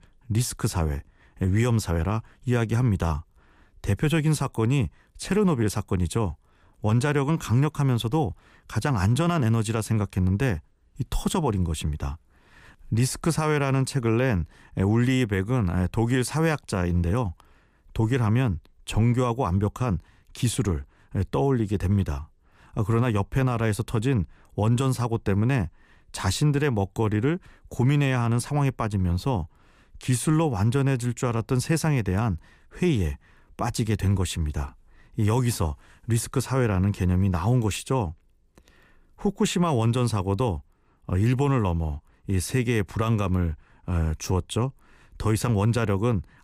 리스크 사회, 위험 사회라 이야기합니다. 대표적인 사건이 체르노빌 사건이죠. 원자력은 강력하면서도 가장 안전한 에너지라 생각했는데 터져버린 것입니다. 리스크 사회라는 책을 낸 울리이 백은 독일 사회학자인데요. 독일하면 정교하고 완벽한 기술을 떠올리게 됩니다. 그러나 옆에 나라에서 터진 원전 사고 때문에 자신들의 먹거리를 고민해야 하는 상황에 빠지면서 기술로 완전해질 줄 알았던 세상에 대한 회의에 빠지게 된 것입니다. 여기서 리스크 사회라는 개념이 나온 것이죠 후쿠시마 원전 사고도 일본을 넘어 이 세계의 불안감을 주었죠 더 이상 원자력은